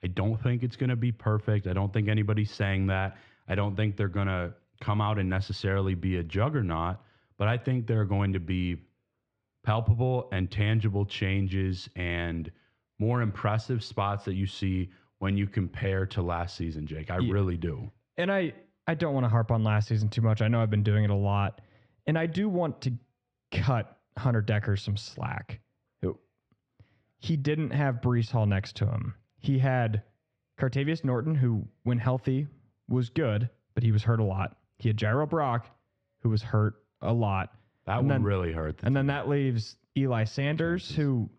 I don't think it's going to be perfect. I don't think anybody's saying that. I don't think they're going to Come out and necessarily be a juggernaut, but I think there are going to be palpable and tangible changes and more impressive spots that you see when you compare to last season, Jake. I yeah. really do. And I, I don't want to harp on last season too much. I know I've been doing it a lot, and I do want to cut Hunter Decker some slack. Yep. He didn't have Brees Hall next to him, he had Cartavius Norton, who, when healthy, was good, but he was hurt a lot. He had Jiro Brock, who was hurt a lot. That one really hurt. The and team. then that leaves Eli Sanders, Jesus. who